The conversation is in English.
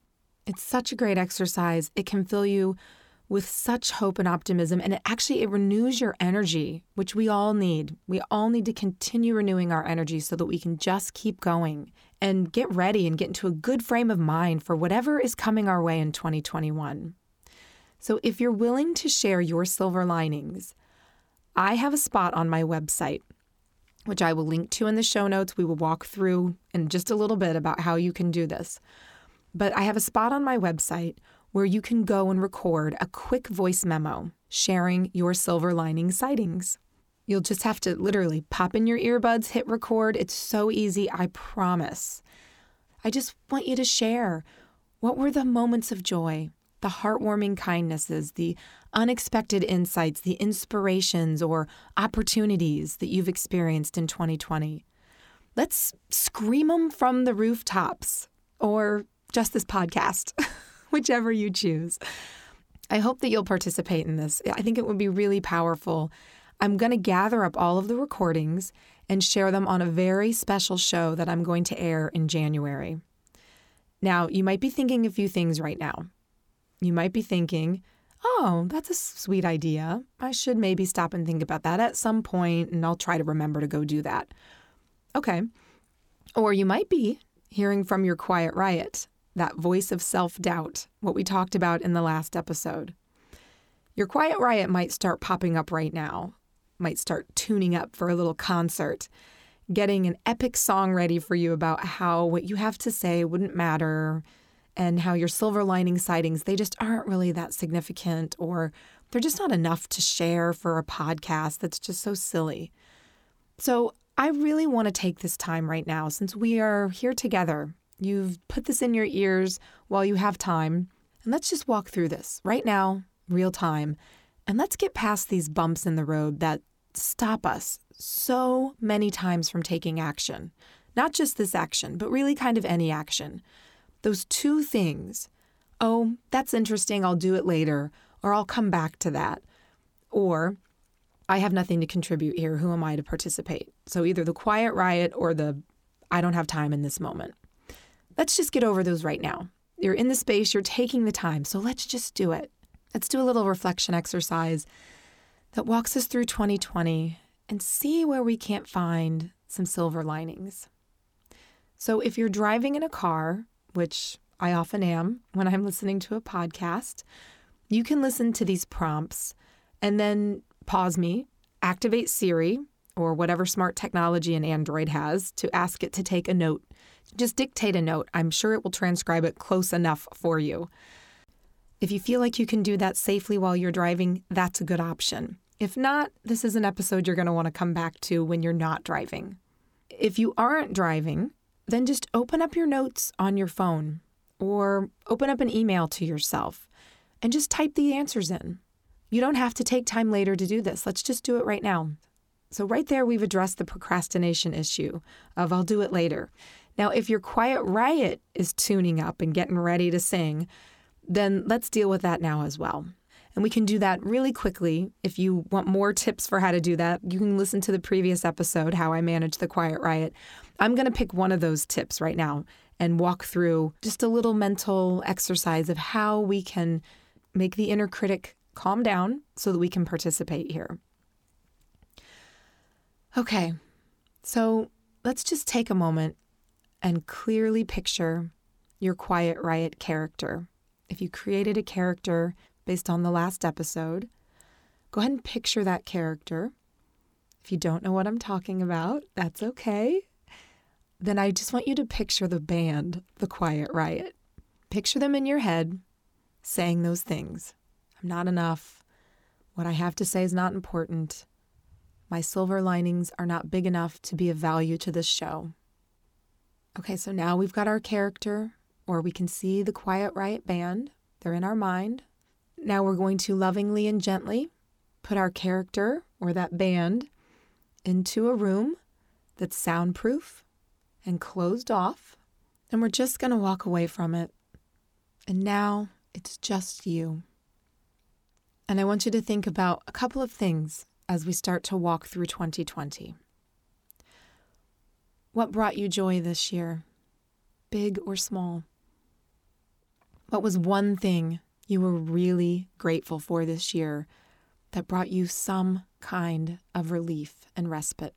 it's such a great exercise it can fill you with such hope and optimism and it actually it renews your energy which we all need we all need to continue renewing our energy so that we can just keep going and get ready and get into a good frame of mind for whatever is coming our way in 2021 so if you're willing to share your silver linings i have a spot on my website which I will link to in the show notes. We will walk through in just a little bit about how you can do this. But I have a spot on my website where you can go and record a quick voice memo sharing your silver lining sightings. You'll just have to literally pop in your earbuds, hit record. It's so easy, I promise. I just want you to share what were the moments of joy. The heartwarming kindnesses, the unexpected insights, the inspirations or opportunities that you've experienced in 2020. Let's scream them from the rooftops or just this podcast, whichever you choose. I hope that you'll participate in this. I think it would be really powerful. I'm going to gather up all of the recordings and share them on a very special show that I'm going to air in January. Now, you might be thinking a few things right now. You might be thinking, oh, that's a sweet idea. I should maybe stop and think about that at some point, and I'll try to remember to go do that. Okay. Or you might be hearing from your quiet riot, that voice of self doubt, what we talked about in the last episode. Your quiet riot might start popping up right now, might start tuning up for a little concert, getting an epic song ready for you about how what you have to say wouldn't matter. And how your silver lining sightings, they just aren't really that significant, or they're just not enough to share for a podcast. That's just so silly. So, I really wanna take this time right now, since we are here together, you've put this in your ears while you have time, and let's just walk through this right now, real time, and let's get past these bumps in the road that stop us so many times from taking action, not just this action, but really kind of any action. Those two things, oh, that's interesting, I'll do it later, or I'll come back to that, or I have nothing to contribute here, who am I to participate? So either the quiet riot or the, I don't have time in this moment. Let's just get over those right now. You're in the space, you're taking the time, so let's just do it. Let's do a little reflection exercise that walks us through 2020 and see where we can't find some silver linings. So if you're driving in a car, which I often am when I'm listening to a podcast. You can listen to these prompts and then pause me, activate Siri or whatever smart technology an Android has to ask it to take a note. Just dictate a note. I'm sure it will transcribe it close enough for you. If you feel like you can do that safely while you're driving, that's a good option. If not, this is an episode you're going to want to come back to when you're not driving. If you aren't driving, then just open up your notes on your phone or open up an email to yourself and just type the answers in. You don't have to take time later to do this. Let's just do it right now. So right there we've addressed the procrastination issue of I'll do it later. Now if your quiet riot is tuning up and getting ready to sing, then let's deal with that now as well. And we can do that really quickly. If you want more tips for how to do that, you can listen to the previous episode, How I Manage the Quiet Riot. I'm gonna pick one of those tips right now and walk through just a little mental exercise of how we can make the inner critic calm down so that we can participate here. Okay, so let's just take a moment and clearly picture your Quiet Riot character. If you created a character, Based on the last episode, go ahead and picture that character. If you don't know what I'm talking about, that's okay. Then I just want you to picture the band, The Quiet Riot. Picture them in your head saying those things I'm not enough. What I have to say is not important. My silver linings are not big enough to be of value to this show. Okay, so now we've got our character, or we can see the Quiet Riot band, they're in our mind. Now we're going to lovingly and gently put our character or that band into a room that's soundproof and closed off, and we're just going to walk away from it. And now it's just you. And I want you to think about a couple of things as we start to walk through 2020. What brought you joy this year, big or small? What was one thing? You were really grateful for this year that brought you some kind of relief and